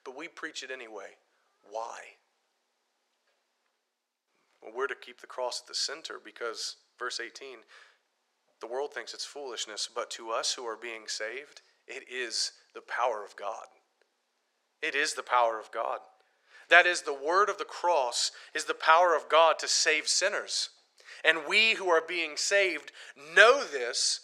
but we preach it anyway. Why? Well, we're to keep the cross at the center because, verse 18, the world thinks it's foolishness but to us who are being saved it is the power of god it is the power of god that is the word of the cross is the power of god to save sinners and we who are being saved know this